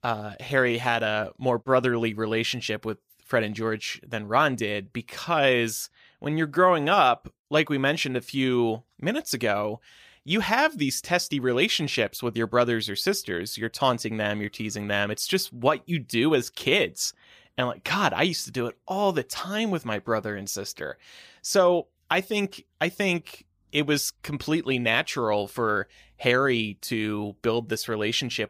uh, Harry had a more brotherly relationship with Fred and George than Ron did because when you're growing up, like we mentioned a few minutes ago, you have these testy relationships with your brothers or sisters. You're taunting them, you're teasing them. It's just what you do as kids. And like, God, I used to do it all the time with my brother and sister. So I think, I think. It was completely natural for Harry to build this